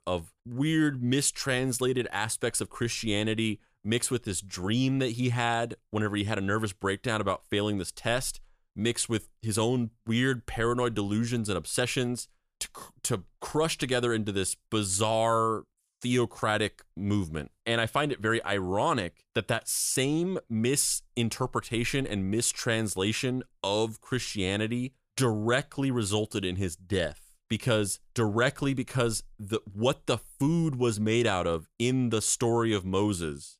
of weird mistranslated aspects of Christianity mixed with this dream that he had whenever he had a nervous breakdown about failing this test, mixed with his own weird paranoid delusions and obsessions to, to crush together into this bizarre theocratic movement. And I find it very ironic that that same misinterpretation and mistranslation of Christianity. Directly resulted in his death because directly because the, what the food was made out of in the story of Moses